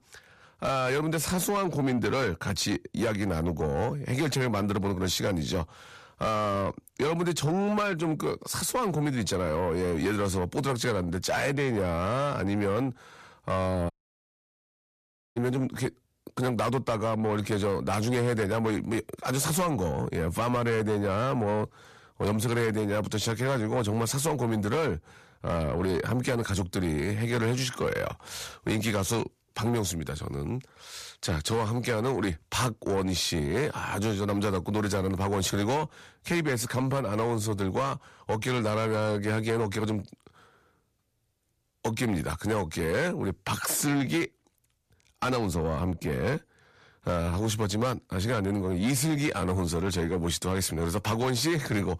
아, 여러분들 사소한 고민들을 같이 이야기 나누고 해결책을 만들어 보는 그런 시간이죠. 아, 여러분들 정말 좀그 사소한 고민들 있잖아요. 예, 예를 들어서 뽀드락지가 났는데 짜야 되냐, 아니면, 아, 어, 아니면 좀 이렇게 그냥 놔뒀다가 뭐 이렇게 저 나중에 해야 되냐, 뭐, 뭐 아주 사소한 거. 예, 파마를 해야 되냐, 뭐. 뭐 염색을 해야 되냐부터 시작해가지고 정말 사소한 고민들을 아 우리 함께하는 가족들이 해결을 해 주실 거예요. 우리 인기 가수 박명수입니다. 저는. 자 저와 함께하는 우리 박원희 씨. 아주 남자답고 노래 잘하는 박원희 씨. 그리고 KBS 간판 아나운서들과 어깨를 나란하게 하기에는 어깨가 좀... 어깨입니다. 그냥 어깨. 우리 박슬기 아나운서와 함께... 하고 싶었지만 아직 안 되는 건 이슬기 아나운서를 저희가 모시도록 하겠습니다. 그래서 박원씨 그리고